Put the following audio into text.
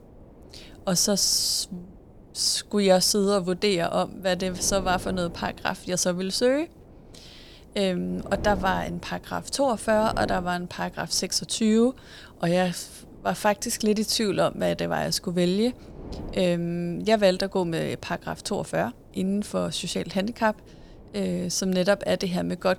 Og så... S- skulle jeg sidde og vurdere om hvad det så var for noget paragraf, jeg så ville søge, øhm, og der var en paragraf 42 og der var en paragraf 26, og jeg var faktisk lidt i tvivl om hvad det var jeg skulle vælge. Øhm, jeg valgte at gå med paragraf 42 inden for social handicap, øh, som netop er det her med